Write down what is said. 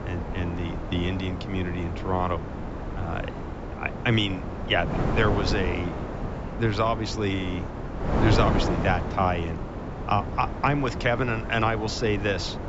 and the, the Indian community in Toronto. Uh, I, I mean, yeah, th- there was a, there's obviously, there's obviously that tie in. Uh, I'm with Kevin, and, and I will say this